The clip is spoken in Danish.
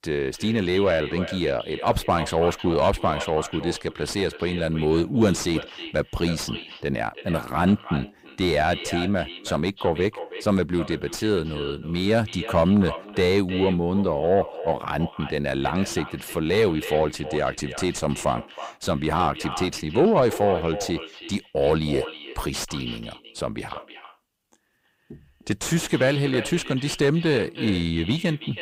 stigende levealder, den giver et opsparingsoverskud. Opsparingsoverskud, det skal placeres på en eller anden måde, uanset hvad prisen den er. Men renten, det er et tema, som ikke går væk som er blive debatteret noget mere de kommende dage, uger, måneder og år, og renten den er langsigtet for lav i forhold til det aktivitetsomfang, som vi har aktivitetsniveauer i forhold til de årlige prisstigninger, som vi har. Det tyske valghelge, tyskerne, de stemte i weekenden.